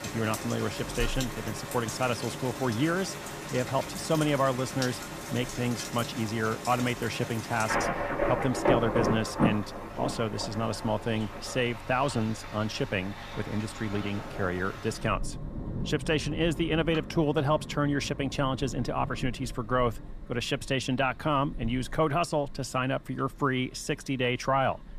If you are not familiar with ShipStation, they've been supporting Side School for years. They have helped so many of our listeners make things much easier, automate their shipping tasks, help them scale their business, and also, this is not a small thing, save thousands on shipping with industry-leading carrier discounts shipstation is the innovative tool that helps turn your shipping challenges into opportunities for growth go to shipstation.com and use code hustle to sign up for your free 60-day trial